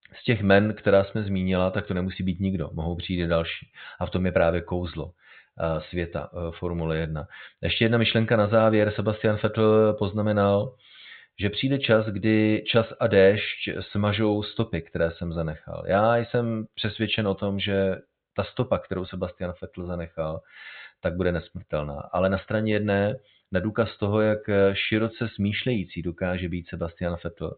z těch men, která jsme zmínila, tak to nemusí být nikdo. Mohou přijít i další. A v tom je právě kouzlo světa Formule 1. Ještě jedna myšlenka na závěr. Sebastian Fetl poznamenal, že přijde čas, kdy čas a déšť smažou stopy, které jsem zanechal. Já jsem přesvědčen o tom, že ta stopa, kterou Sebastian Vettel zanechal, tak bude nesmrtelná. Ale na straně jedné, na důkaz toho, jak široce smýšlející dokáže být Sebastian Vettel,